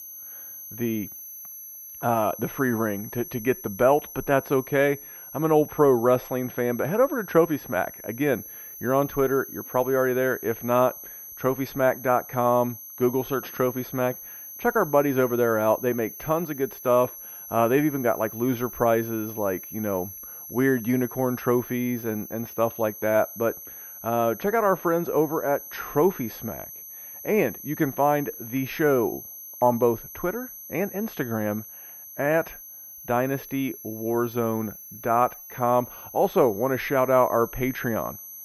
the uh, the free ring to, to get the belt, but that's okay. I'm an old pro wrestling fan, but head over to Trophy Smack. Again, you're on Twitter. You're probably already there. If not, TrophySmack.com. Google search Trophy Smack. Check our buddies over there out. They make tons of good stuff. Uh, they've even got like loser prizes, like, you know, weird unicorn trophies and, and stuff like that. But uh, check out our friends over at Trophy Smack. And you can find the show on both Twitter and Instagram at dynastywarzone.com. Also, want to shout out our Patreon,